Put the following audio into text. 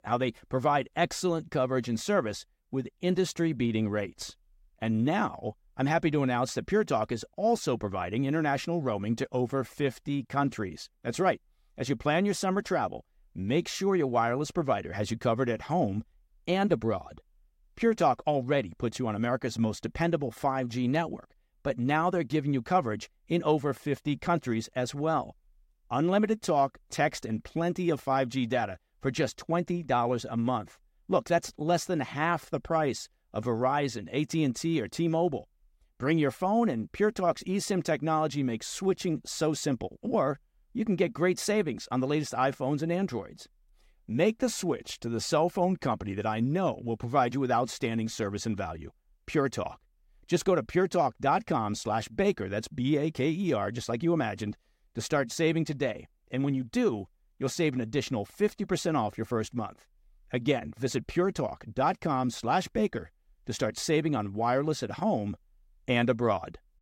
How they provide excellent coverage and service with industry beating rates. And now, i'm happy to announce that pure talk is also providing international roaming to over 50 countries. that's right. as you plan your summer travel, make sure your wireless provider has you covered at home and abroad. pure talk already puts you on america's most dependable 5g network, but now they're giving you coverage in over 50 countries as well. unlimited talk, text, and plenty of 5g data for just $20 a month. look, that's less than half the price of verizon, at&t, or t-mobile. Bring your phone and PureTalk's eSIM technology makes switching so simple. Or, you can get great savings on the latest iPhones and Androids. Make the switch to the cell phone company that I know will provide you with outstanding service and value, PureTalk. Just go to puretalk.com/baker, that's B A K E R just like you imagined, to start saving today. And when you do, you'll save an additional 50% off your first month. Again, visit puretalk.com/baker to start saving on wireless at home. And abroad.